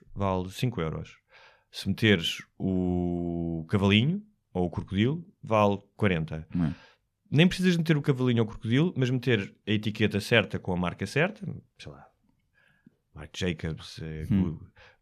vale 5€. Se meteres o cavalinho ou o crocodilo, vale 40. É. Nem precisas meter o cavalinho ou o crocodilo, mas meter a etiqueta certa com a marca certa, sei lá, Mark Jacobs, hum.